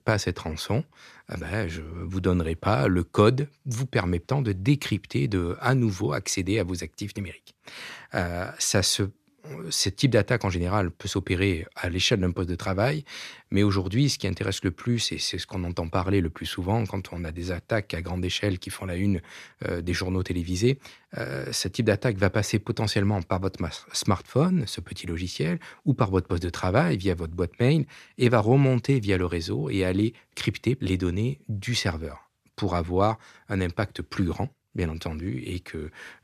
pas cette rançon je vous donnerai pas le code vous permettant de décrypter de à nouveau accéder à vos actifs numériques. Ça se ce type d'attaque en général peut s'opérer à l'échelle d'un poste de travail, mais aujourd'hui ce qui intéresse le plus et c'est ce qu'on entend parler le plus souvent quand on a des attaques à grande échelle qui font la une euh, des journaux télévisés, euh, ce type d'attaque va passer potentiellement par votre smartphone, ce petit logiciel, ou par votre poste de travail via votre boîte mail et va remonter via le réseau et aller crypter les données du serveur pour avoir un impact plus grand. Bien entendu, et que